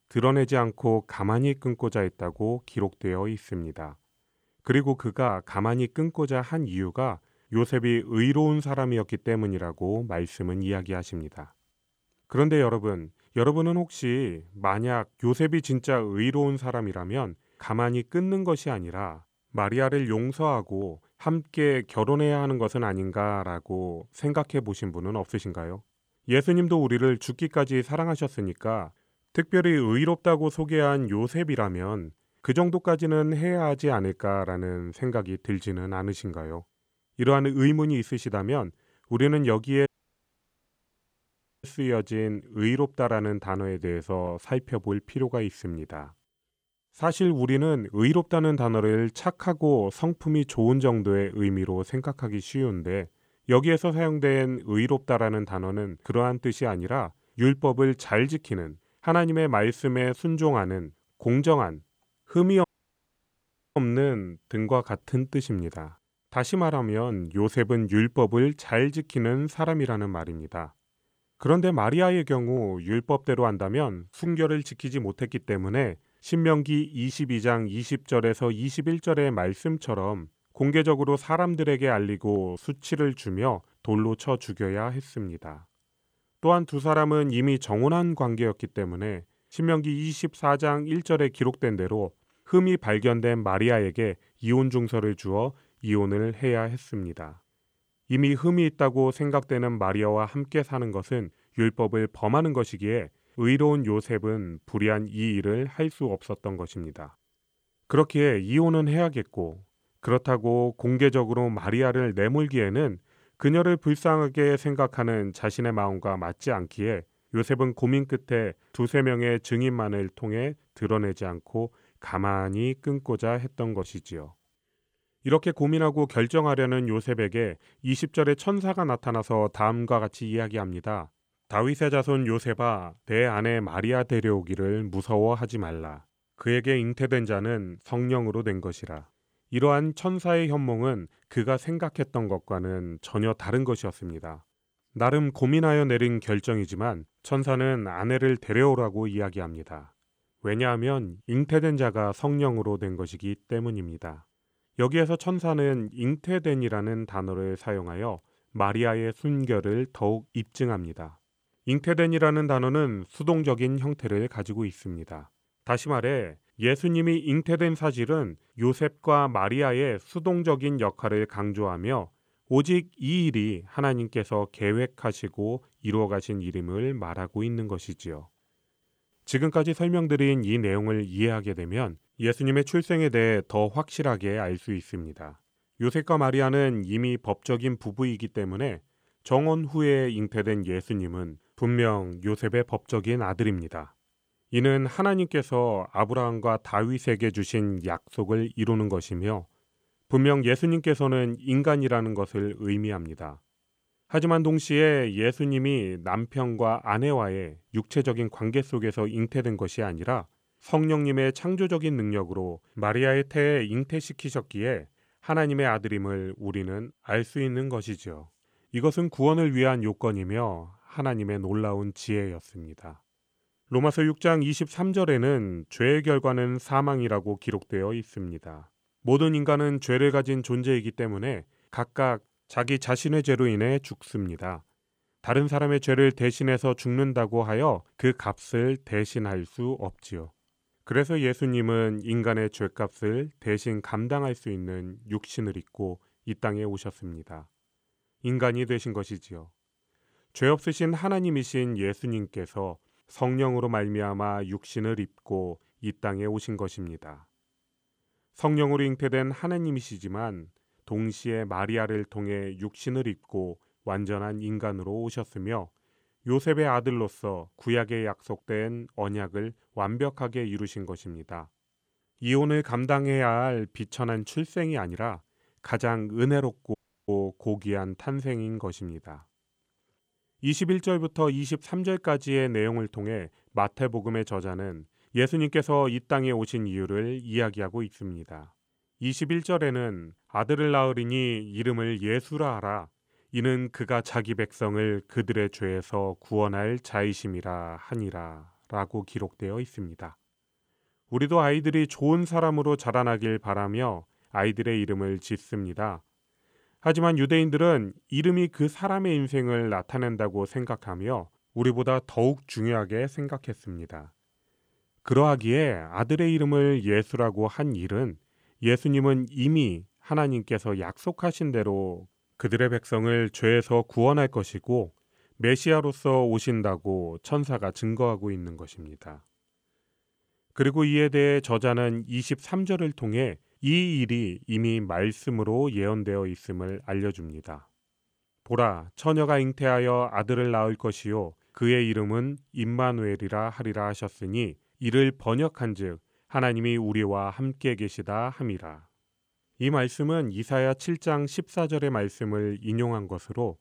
드러내지 않고 가만히 끊고자 했다고 기록되어 있습니다. 그리고 그가 가만히 끊고자 한 이유가 요셉이 의로운 사람이었기 때문이라고 말씀은 이야기하십니다. 그런데 여러분, 여러분은 혹시 만약 요셉이 진짜 의로운 사람이라면 가만히 끊는 것이 아니라 마리아를 용서하고 함께 결혼해야 하는 것은 아닌가라고 생각해 보신 분은 없으신가요? 예수님도 우리를 죽기까지 사랑하셨으니까 특별히 의롭다고 소개한 요셉이라면 그 정도까지는 해야 하지 않을까라는 생각이 들지는 않으신가요? 이러한 의문이 있으시다면 우리는 여기에 쓰여진 의롭다라는 단어에 대해서 살펴볼 필요가 있습니다. 사실 우리는 의롭다는 단어를 착하고 성품이 좋은 정도의 의미로 생각하기 쉬운데 여기에서 사용된 의롭다라는 단어는 그러한 뜻이 아니라 율법을 잘 지키는, 하나님의 말씀에 순종하는, 공정한, 흠이 없는 등과 같은 뜻입니다. 다시 말하면 요셉은 율법을 잘 지키는 사람이라는 말입니다. 그런데 마리아의 경우 율법대로 한다면 순결을 지키지 못했기 때문에 신명기 22장 20절에서 21절의 말씀처럼 공개적으로 사람들에게 알리고 수치를 주며 돌로 쳐 죽여야 했습니다. 또한 두 사람은 이미 정혼한 관계였기 때문에 신명기 24장 1절에 기록된대로 흠이 발견된 마리아에게 이혼 중서를 주어 이혼을 해야 했습니다. 이미 흠이 있다고 생각되는 마리아와 함께 사는 것은 율법을 범하는 것이기에 의로운 요셉은 불의한 이 일을 할수 없었던 것입니다. 그렇기에 이혼은 해야겠고 그렇다고 공개적으로 마리아를 내몰기에는 그녀를 불쌍하게 생각하는 자신의 마음과 맞지 않기에 요셉은 고민 끝에 두세 명의 증인만을 통해 드러내지 않고 가만히 끊고자 했던 것이지요. 이렇게 고민하고 결정하려는 요셉에게 20절에 천사가 나타나서 다음과 같이 이야기합니다. 다윗의 자손 요셉아, 내 아내 마리아 데려오기를 무서워하지 말라. 그에게 잉태된 자는 성령으로 된 것이라. 이러한 천사의 현몽은 그가 생각했던 것과는 전혀 다른 것이었습니다. 나름 고민하여 내린 결정이지만 천사는 아내를 데려오라고 이야기합니다. 왜냐하면 잉태된 자가 성령으로 된 것이기 때문입니다. 여기에서 천사는 잉태된이라는 단어를 사용하여 마리아의 순결을 더욱 입증합니다. 잉태된이라는 단어는 수동적인 형태를 가지고 있습니다. 다시 말해 예수님이 잉태된 사실은 요셉과 마리아의 수동적인 역할을 강조하며 오직 이 일이 하나님께서 계획하시고 이루어가신 일임을 말하고 있는 것이지요. 지금까지 설명드린 이 내용을 이해하게 되면, 예수님의 출생에 대해 더 확실하게 알수 있습니다. 요셉과 마리아는 이미 법적인 부부이기 때문에 정원 후에 잉태된 예수님은 분명 요셉의 법적인 아들입니다. 이는 하나님께서 아브라함과 다윗에게 주신 약속을 이루는 것이며 분명 예수님께서는 인간이라는 것을 의미합니다. 하지만 동시에 예수님이 남편과 아내와의 육체적인 관계 속에서 잉태된 것이 아니라 성령님의 창조적인 능력으로 마리아의 태에 잉태시키셨기에 하나님의 아들임을 우리는 알수 있는 것이죠. 이것은 구원을 위한 요건이며 하나님의 놀라운 지혜였습니다. 로마서 6장 23절에는 죄의 결과는 사망이라고 기록되어 있습니다. 모든 인간은 죄를 가진 존재이기 때문에 각각 자기 자신의 죄로 인해 죽습니다. 다른 사람의 죄를 대신해서 죽는다고 하여 그 값을 대신할 수 없지요. 그래서 예수님은 인간의 죄값을 대신 감당할 수 있는 육신을 입고 이 땅에 오셨습니다. 인간이 되신 것이지요. 죄 없으신 하나님이신 예수님께서 성령으로 말미암아 육신을 입고 이 땅에 오신 것입니다. 성령으로 잉태된 하나님이시지만 동시에 마리아를 통해 육신을 입고 완전한 인간으로 오셨으며 요셉의 아들로서 구약의 약속된 언약을 완벽하게 이루신 것입니다. 이혼을 감당해야 할 비천한 출생이 아니라 가장 은혜롭고 고귀한 탄생인 것입니다. 21절부터 23절까지의 내용을 통해 마태복음의 저자는 예수님께서 이 땅에 오신 이유를 이야기하고 있습니다. 21절에는 아들을 낳으리니 이름을 예수라 하라. 이는 그가 자기 백성을 그들의 죄에서 구원할 자이심이라 하니라 라고 기록되어 있습니다. 우리도 아이들이 좋은 사람으로 자라나길 바라며 아이들의 이름을 짓습니다. 하지만 유대인들은 이름이 그 사람의 인생을 나타낸다고 생각하며 우리보다 더욱 중요하게 생각했습니다. 그러하기에 아들의 이름을 예수라고 한 일은 예수님은 이미 하나님께서 약속하신 대로 그들의 백성을 죄에서 구원할 것이고 메시아로서 오신다고 천사가 증거하고 있는 것입니다. 그리고 이에 대해 저자는 23절을 통해 이 일이 이미 말씀으로 예언되어 있음을 알려줍니다. 보라 처녀가 잉태하여 아들을 낳을 것이요 그의 이름은 임마누엘이라 하리라 하셨으니 이를 번역한즉 하나님이 우리와 함께 계시다 함이라. 이 말씀은 이사야 7장 14절의 말씀을 인용한 것으로